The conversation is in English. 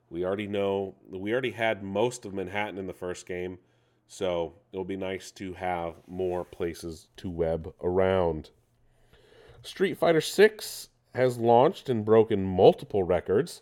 We already know we already had most of Manhattan in the first game, so it'll be nice to have more places to web around. Street Fighter 6 has launched and broken multiple records.